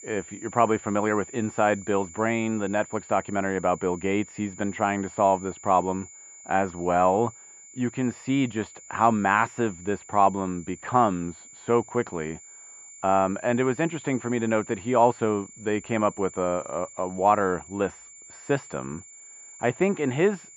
if you're probably familiar with Inside Bill's Brain, the Netflix documentary about Bill Gates, he's been trying to solve this problem as well. You can see just how massive this problem becomes so quickly, um, and it was interesting for me to note that he also they came up with a, a a waterless system. I think in his